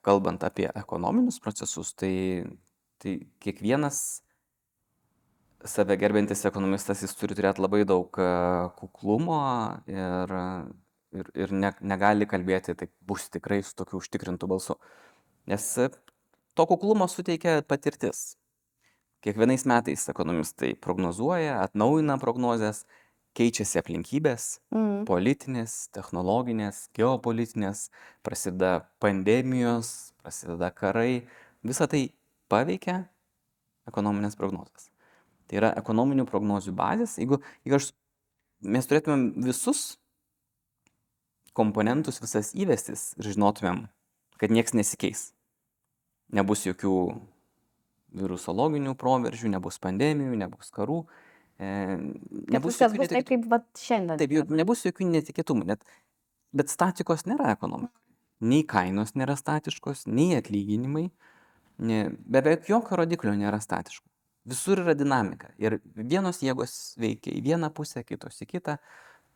kalbant apie ekonominius procesus, tai, tai kiekvienas save gerbintis ekonomistas jis turi turėti labai daug kuklumo ir, ir, ir negali kalbėti taip bus tikrai su tokiu užtikrintu balsu. Nes to kuklumo suteikia patirtis. Kiekvienais metais ekonomistai prognozuoja, atnauina prognozes, keičiasi aplinkybės mm. - politinės, technologinės, geopolitinės, prasideda pandemijos, prasideda karai. Visą tai paveikia ekonominės prognozes. Tai yra ekonominių prognozių bazės. Jeigu, jeigu mes turėtume visus komponentus, visas įvestis, žinotumėm, kad niekas nesikeis. Nebus jokių virusologinių proveržių, nebus pandemijų, nebus karų. Nebūs šias, kaip šiandien. Taip, jok, jok, nebus jokių netikėtumų. Net. Bet statikos nėra ekonomika. Nei kainos nėra statiškos, nei nė atlyginimai, nė, beveik jokio rodiklio nėra statiškų. Visur yra dinamika. Ir vienos jėgos veikia į vieną pusę, kitos į kitą.